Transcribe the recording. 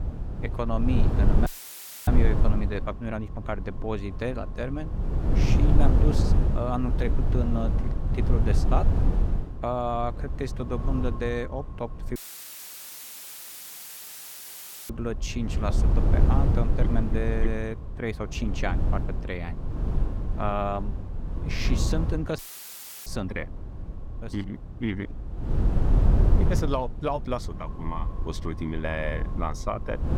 economii, le numeam eu economii, de fapt nu era nici măcar depozite la termen, și le-am dus uh, anul trecut în uh, titlul de stat, uh, cred că este o dobândă de 8-8,5% pe an, pe un termen de 3 sau 5 ani, parcă 3 ani. Uh, și sunt, încă sunt. Bine. Uite, sunt la 8%, la o plasă, de acum acum fost ultimile lansate.